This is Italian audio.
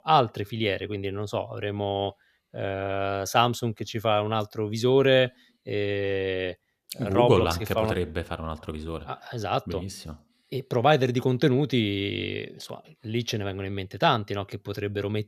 altre filiere, quindi non so, avremo eh, Samsung che ci fa un altro visore e Google Roblox anche che fa un... potrebbe fare un altro visore. Ah, esatto, benissimo. E provider di contenuti, insomma, lì ce ne vengono in mente tanti no? che potrebbero